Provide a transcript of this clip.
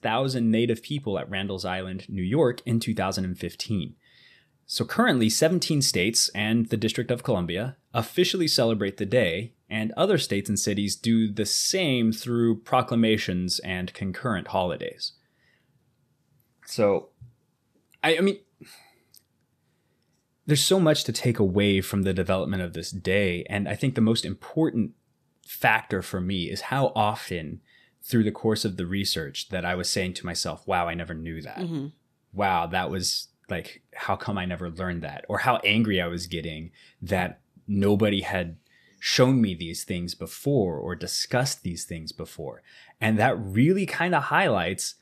native people at Randall's Island, New York, in 2015. So currently, 17 states and the District of Columbia officially celebrate the day, and other states and cities do the same through proclamations and concurrent holidays. So, I, I mean, there's so much to take away from the development of this day. And I think the most important factor for me is how often through the course of the research that I was saying to myself, wow, I never knew that. Mm-hmm. Wow, that was like, how come I never learned that? Or how angry I was getting that nobody had shown me these things before or discussed these things before. And that really kind of highlights